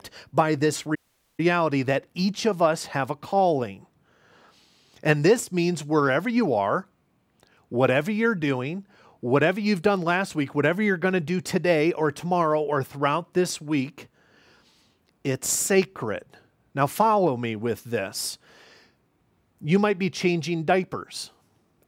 by this reality that each of us have a calling. And this means wherever you are, whatever you're doing, whatever you've done last week whatever you're going to do today or tomorrow or throughout this week it's sacred now follow me with this you might be changing diapers